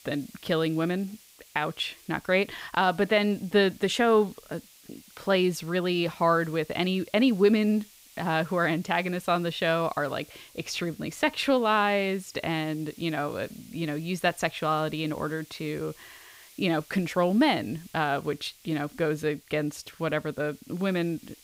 then killing women ouch not great uh, but then the the show uh, plays really hard with any any women uh, who are antagonists on the show are like extremely sexualized and you know uh, you know use that sexuality in order to you know, control men, uh, which, you know, goes against whatever the women